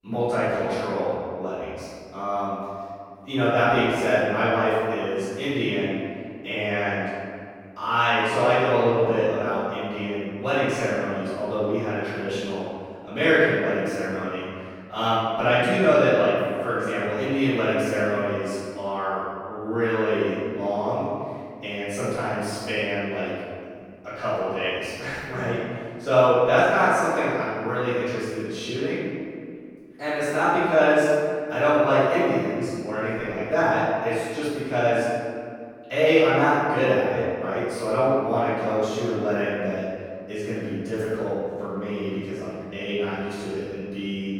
multicultural weddings um, you know that being said my wife is indian and i so i know a little bit about indian wedding ceremonies although we had a traditional american wedding ceremony um, but i do know that like for example indian wedding ceremonies are Really long and sometimes span like a couple days, right? So that's not something I'm really interested in shooting. And it's not because I don't like Indians or anything like that. It's just because A, I'm not good at it, right? So I don't want to go shoot a wedding that is going to be difficult for me because I'm A, not used to it, and B,